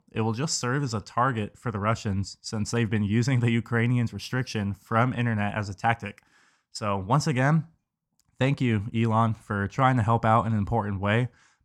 it will just serve as a target for the Russians since they've been using the Ukrainians restriction from internet as a tactic. So once again, thank you Elon for trying to help out in an important way,